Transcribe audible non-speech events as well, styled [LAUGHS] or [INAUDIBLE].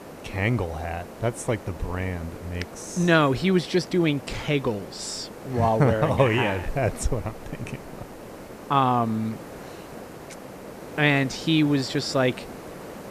Kangle hat. That's like the brand that makes No, he was just doing keggles while wearing [LAUGHS] Oh yeah, that's what I'm thinking of. Um and he was just like,